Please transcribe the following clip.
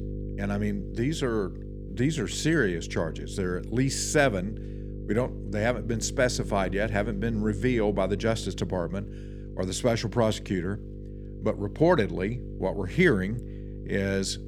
And I mean, these are these are serious charges. There are at least seven. We don't, they haven't been specified yet; haven't been revealed by the Justice Department or the Special Prosecutor. But reportedly, what we're hearing is